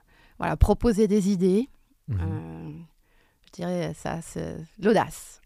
voilà proposer des idées mmh. euh, je dirais ça c'est l'audace